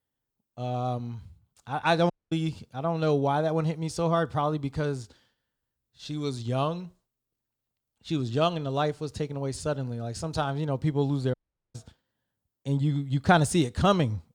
Um I I don't really I don't know why that one hit me so hard probably because she was young. She was young and the life was taken away suddenly. Like sometimes, you know, people lose their lives and you you kind of see it coming.